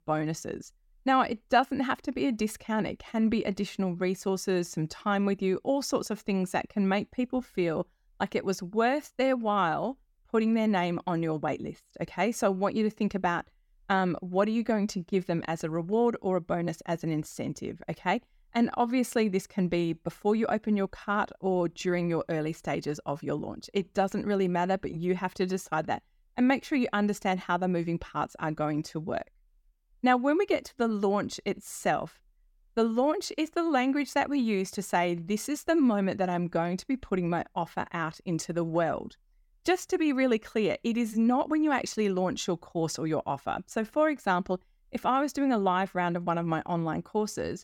bonuses. Now, it doesn't have to be a discount, it can be additional resources, some time with you, all sorts of things that can make people feel like it was worth their while putting their name on your waitlist. Okay, so I want you to think about um, what are you going to give them as a reward or a bonus as an incentive, okay? And obviously, this can be before you open your cart or during your early stages of your launch. It doesn't really matter, but you have to decide that and make sure you understand how the moving parts are going to work. Now, when we get to the launch itself, the launch is the language that we use to say, this is the moment that I'm going to be putting my offer out into the world. Just to be really clear, it is not when you actually launch your course or your offer. So, for example, if I was doing a live round of one of my online courses,